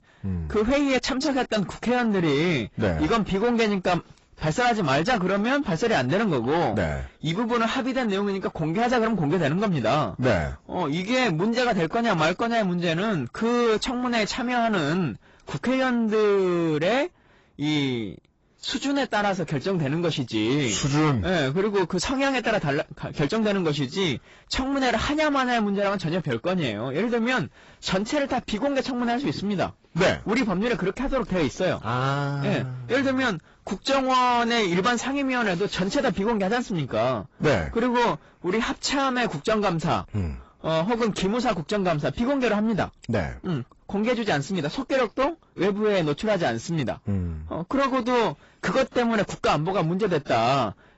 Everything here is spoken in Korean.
그 회의에 참석했던 국회의원들이 네. 이건 비공개니까. 발설하지 말자, 그러면 발설이 안 되는 거고. 네. 이 부분은 합의된 내용이니까 공개하자, 그러면 공개되는 겁니다. 네. 어, 이게 문제가 될 거냐, 말 거냐의 문제는 그 청문회에 참여하는 국회의원들의 이 수준에 따라서 결정되는 것이지. 수준. 네. 예, 그리고 그 성향에 따라 달라, 가, 결정되는 것이지. 청문회를 하냐, 마냐의 문제랑은 전혀 별거 아에요 예를 들면, 전체를 다 비공개 청문회 할수 있습니다. 네. 우리 법률에 그렇게 하도록 되어 있어요. 아. 예, 예를 들면, 국정원의 일반 상임위원회도 전체 다 비공개하지 않습니까 네. 그리고 우리 합참의 국정감사 음. 어 혹은 기무사 국정감사 비공개로 합니다 네. 음, 공개 해 주지 않습니다 속개력도 외부에 노출하지 않습니다 음. 어 그러고도 그것 때문에 국가 안보가 문제됐다